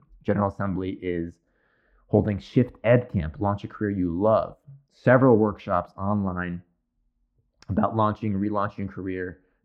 General Assembly is holding Shift Ed Camp, Launch a Career You Love. Several workshops online about launching, relaunching your career,